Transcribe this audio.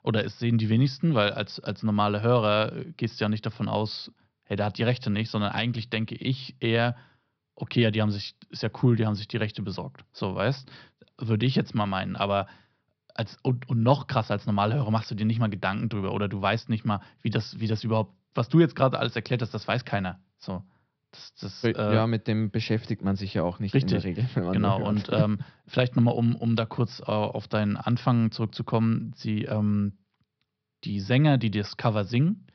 oder es sehen die wenigsten, weil als, als normaler Hörer gehst du ja nicht davon aus, hey, der hat die Rechte nicht, sondern eigentlich denke ich eher, okay, ja, die haben sich, ist ja cool, die haben sich die Rechte besorgt. So, weißt? Würde ich jetzt mal meinen. Aber als, und, und noch krasser als Hörer machst du dir nicht mal Gedanken drüber oder du weißt nicht mal, wie das, wie das überhaupt, was du jetzt gerade alles erklärt hast, das weiß keiner. So, das, das, ja, äh, ja, mit dem beschäftigt man sich ja auch nicht. Richtig, in der Regel, genau. Und ähm, vielleicht nochmal, um, um da kurz auf deinen Anfang zurückzukommen, die, ähm, die Sänger, die das Cover singen